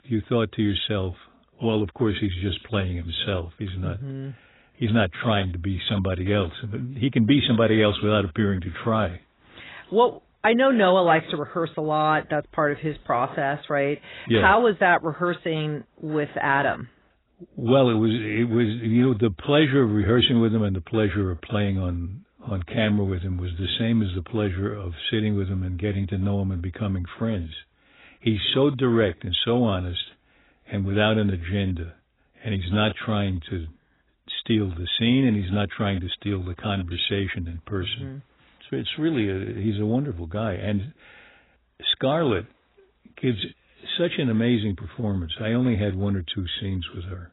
you thought to yourself. Well, of course, he's just playing himself. He's not—he's mm-hmm. not trying to be somebody else. But he can be somebody else without appearing to try. Well, I know Noah likes to rehearse a lot. That's part of his process, right? Yeah. How was that rehearsing with Adam? Well, it was—it was—you know—the pleasure of rehearsing with him and the pleasure of playing on on camera with him was the same as the pleasure of sitting with him and getting to know him and becoming friends. He's so direct and so honest and without an agenda and he's not trying to steal the scene and he's not trying to steal the conversation in person mm-hmm. it's, it's really a, he's a wonderful guy and scarlett gives such an amazing performance i only had one or two scenes with her